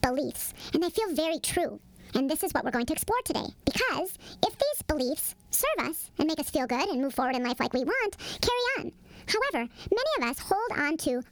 beliefs and they feel very true. And this is what we're going to explore today, because if these beliefs serve us, and make us feel good and move forward in life like we want, carry on. However, many of us hold on to